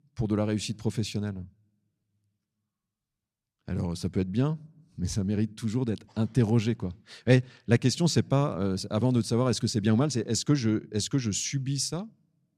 pour de la réussite professionnelle. Alors, ça peut être bien, mais ça mérite toujours d'être interrogé, quoi. Et la question, c'est pas, euh, avant de savoir est-ce que c'est bien ou mal, c'est est-ce que, je, est-ce que je subis ça